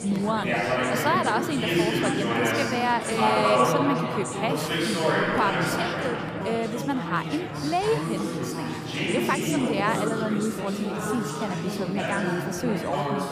muren. Og så er der også en, der foreslår, at det skal være sådan, man kan købe hash i på apoteket, øh, hvis man har en lægehenvisning. Det er jo faktisk sådan, det er allerede nu i forhold til medicinsk cannabis, hvor vi har gang i en forsøgsordning.